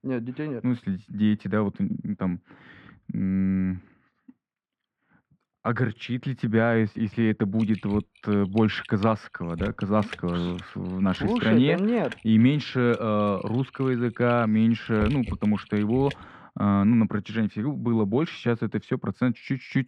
Нет, детей нет. Ну если дети, да, вот там. М- Огорчит ли тебя, если это будет вот больше казахского, да? Казахского Пш, в нашей слушай, стране? Нет, и меньше э, русского языка, меньше, ну, потому что его э, ну, на протяжении всех было больше. Сейчас это все процент чуть-чуть